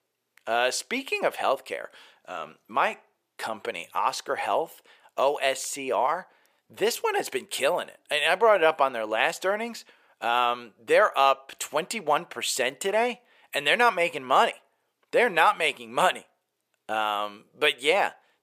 Uh, speaking of healthcare. Um, my company, Oscar Health OSCR, this one has been killing it. And I brought it up on their last earnings. Um, they're up 21% today and they're not making money. They're not making money. Um, but yeah,